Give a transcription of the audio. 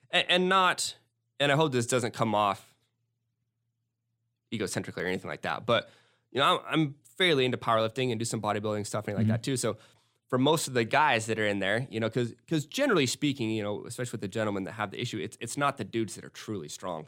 And and not and I hope this doesn't come off egocentrically or anything like that, but you know, I'm I'm Fairly into powerlifting and do some bodybuilding stuff and like mm-hmm. that, too. So, for most of the guys that are in there, you know, because generally speaking, you know, especially with the gentlemen that have the issue, it's, it's not the dudes that are truly strong,